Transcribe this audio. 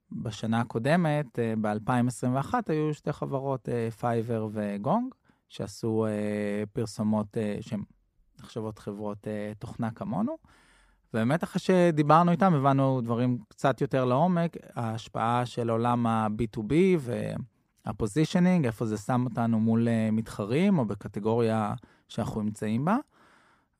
בשנה הקודמת, אה, ב-2021, היו שתי חברות, אה, פייבר ו-GonG, שעשו אה, פרסומות, אה, שהן נחשבות חברות אה, תוכנה כמונו. ובאמת, אחרי שדיברנו איתן, הבנו דברים קצת יותר לעומק, ההשפעה של עולם ה-B2B, ו... הפוזיישנינג, איפה זה שם אותנו מול מתחרים או בקטגוריה שאנחנו נמצאים בה.